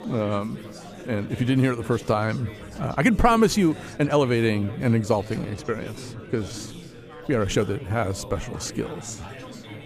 Um, and if you didn't hear it the first time, uh, I can promise you an elevating and exalting experience because we are a show that has special skills.